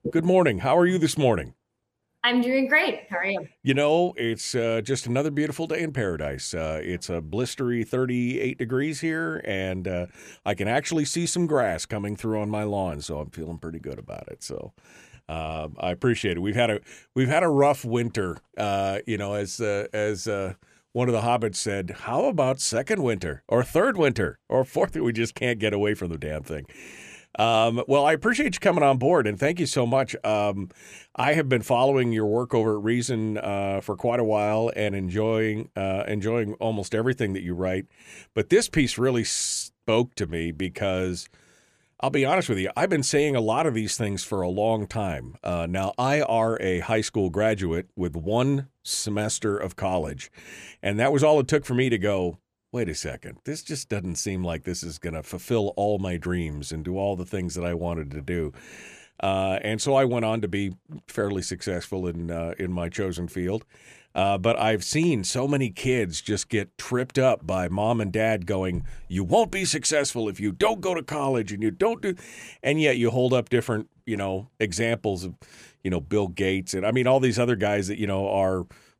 good morning. How are you this morning?" I'm doing great. How are you? You know, it's uh, just another beautiful day in paradise. Uh, it's a blistery 38 degrees here, and uh, I can actually see some grass coming through on my lawn, so I'm feeling pretty good about it. So. Um, I appreciate it. We've had a we've had a rough winter, uh, you know. As uh, as uh, one of the hobbits said, "How about second winter or third winter or fourth? We just can't get away from the damn thing." Um, well, I appreciate you coming on board, and thank you so much. Um, I have been following your work over at Reason uh, for quite a while, and enjoying uh, enjoying almost everything that you write. But this piece really spoke to me because. I'll be honest with you, I've been saying a lot of these things for a long time. Uh, now, I are a high school graduate with one semester of college. And that was all it took for me to go, wait a second, this just doesn't seem like this is going to fulfill all my dreams and do all the things that I wanted to do. Uh, and so I went on to be fairly successful in, uh, in my chosen field. Uh, but I've seen so many kids just get tripped up by mom and dad going, "You won't be successful if you don't go to college and you don't do," and yet you hold up different, you know, examples of, you know, Bill Gates and I mean all these other guys that you know are